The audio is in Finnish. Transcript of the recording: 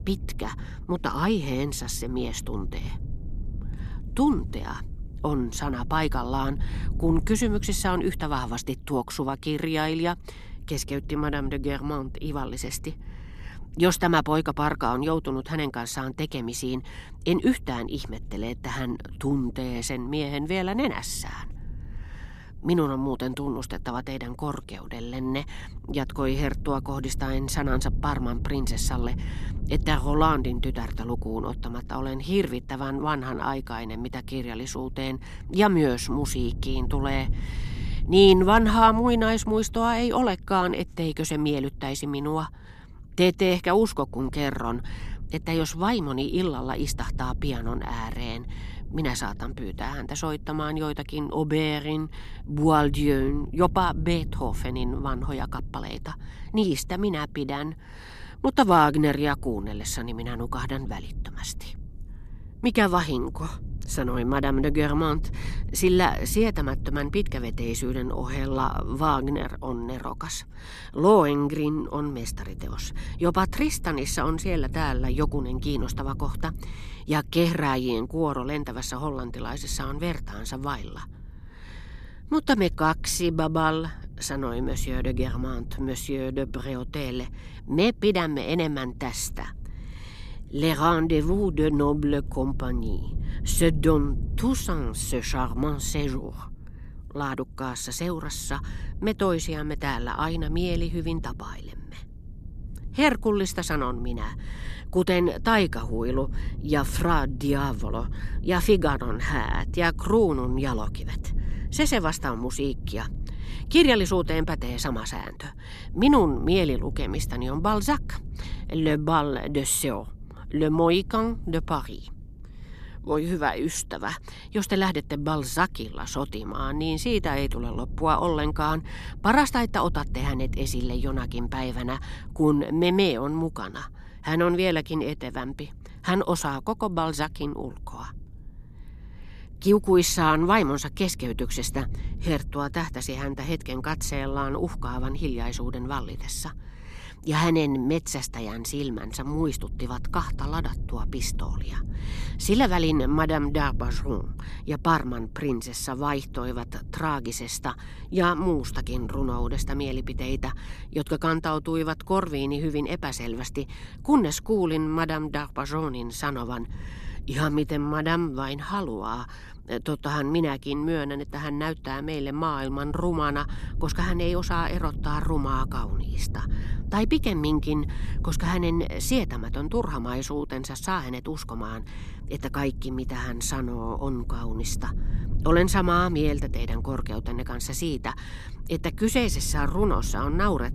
pitkä, mutta aiheensa se mies tuntee. Tuntea on sana paikallaan, kun kysymyksissä on yhtä vahvasti tuoksuva kirjailija, keskeytti Madame de Germont ivallisesti. Jos tämä poika parka on joutunut hänen kanssaan tekemisiin, en yhtään ihmettele, että hän tuntee sen miehen vielä nenässään. Minun on muuten tunnustettava teidän korkeudellenne jatkoi herttua kohdistaen sanansa parman prinsessalle, että Rolandin tytärtä lukuun ottamatta olen hirvittävän vanhan aikainen mitä kirjallisuuteen ja myös musiikkiin tulee, niin vanhaa muinaismuistoa ei olekaan etteikö se miellyttäisi minua. Te ette ehkä usko, kun kerron, että jos vaimoni illalla istahtaa pianon ääreen, minä saatan pyytää häntä soittamaan joitakin Oberin, Boaldjön, jopa Beethovenin vanhoja kappaleita. Niistä minä pidän, mutta Wagneria kuunnellessani minä nukahdan välittömästi. Mikä vahinko, sanoi Madame de Germont, sillä sietämättömän pitkäveteisyyden ohella Wagner on nerokas. Lohengrin on mestariteos. Jopa Tristanissa on siellä täällä jokunen kiinnostava kohta, ja kehräjien kuoro lentävässä hollantilaisessa on vertaansa vailla. Mutta me kaksi, Babal, sanoi Monsieur de Germant, Monsieur de Breotelle, me pidämme enemmän tästä. Le rendezvous de noble compagnie se don tusan se charmant séjour. Laadukkaassa seurassa me toisiamme täällä aina mieli hyvin tapailemme. Herkullista sanon minä, kuten taikahuilu ja fra diavolo ja figaron häät ja kruunun jalokivet. Se se vastaa musiikkia. Kirjallisuuteen pätee sama sääntö. Minun mielilukemistani on Balzac, Le Bal de Seau, Le Moican de Paris. Voi hyvä ystävä, jos te lähdette Balzakilla sotimaan, niin siitä ei tule loppua ollenkaan. Parasta, että otatte hänet esille jonakin päivänä, kun Meme on mukana. Hän on vieläkin etevämpi. Hän osaa koko Balzakin ulkoa. Kiukuissaan vaimonsa keskeytyksestä, hertua tähtäsi häntä hetken katseellaan uhkaavan hiljaisuuden vallitessa ja hänen metsästäjän silmänsä muistuttivat kahta ladattua pistoolia. Sillä välin Madame d'Arbajon ja Parman prinsessa vaihtoivat traagisesta ja muustakin runoudesta mielipiteitä, jotka kantautuivat korviini hyvin epäselvästi, kunnes kuulin Madame d'Arbajonin sanovan, ihan miten Madame vain haluaa, tottahan minäkin myönnän, että hän näyttää meille maailman rumana, koska hän ei osaa erottaa rumaa kauniista. Tai pikemminkin, koska hänen sietämätön turhamaisuutensa saa hänet uskomaan, että kaikki mitä hän sanoo on kaunista. Olen samaa mieltä teidän korkeutenne kanssa siitä, että kyseisessä runossa on